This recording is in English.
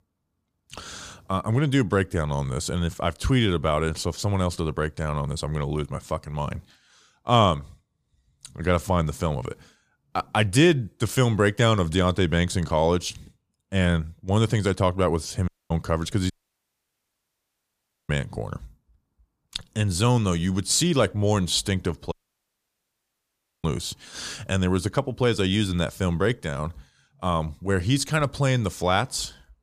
Uh, I'm going to do a breakdown on this. And if I've tweeted about it, so if someone else does a breakdown on this, I'm going to lose my fucking mind. Um, I got to find the film of it. I I did the film breakdown of Deontay Banks in college. And one of the things I talked about was him zone coverage because he's man corner. And Zone, though, you would see like more instinctive plays loose. And there was a couple plays I used in that film Breakdown, um, where he's kind of playing the flats,